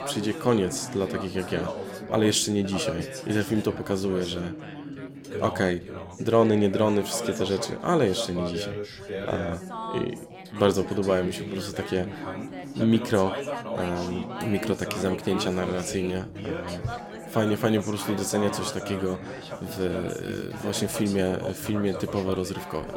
przyjdzie koniec dla takich jak ja, ale jeszcze nie dzisiaj. I ten film to pokazuje, że okej, okay, drony, nie drony, wszystkie te rzeczy, ale jeszcze nie dzisiaj. I bardzo podobają mi się po prostu takie mikro, mikro takie zamknięcia narracyjne. Fajnie, fajnie po prostu docenia coś takiego właśnie w filmie, w filmie typowo